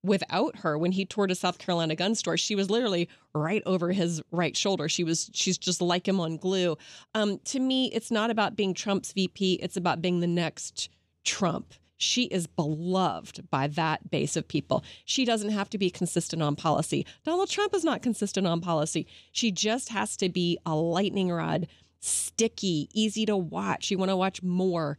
Without her, when he toured a South Carolina gun store, she was literally right over his right shoulder. She was, she's just like him on glue. Um, to me, it's not about being Trump's VP; it's about being the next Trump. She is beloved by that base of people. She doesn't have to be consistent on policy. Donald Trump is not consistent on policy. She just has to be a lightning rod sticky, easy to watch. you want to watch more